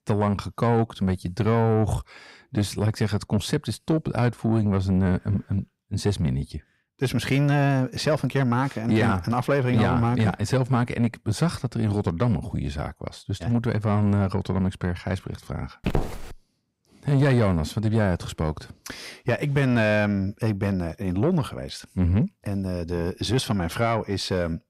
te lang gekookt, een beetje droog. Dus laat ik zeggen, het concept is top. De uitvoering was een, een, een, een zesmintje. Dus misschien uh, zelf een keer maken en een, ja. een aflevering ja, maken. Ja, ja, zelf maken. En ik zag dat er in Rotterdam een goede zaak was. Dus ja. dan moeten we even aan uh, Rotterdam-expert Gijsbericht vragen. En jij, Jonas, wat heb jij uitgespookt? Ja, ik ben, uh, ik ben uh, in Londen geweest. Mm-hmm. En uh, de zus van mijn vrouw is